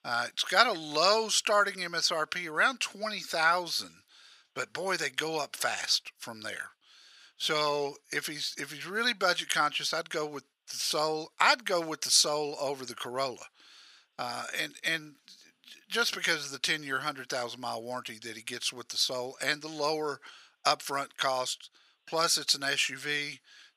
Uh, it's got a low starting MSRP around twenty thousand, but boy, they go up fast from there. So if he's if he's really budget conscious, I'd go with the soul. I'd go with the soul over the Corolla, uh, and and just because of the ten year, hundred thousand mile warranty that he gets with the soul, and the lower upfront cost, plus it's an SUV,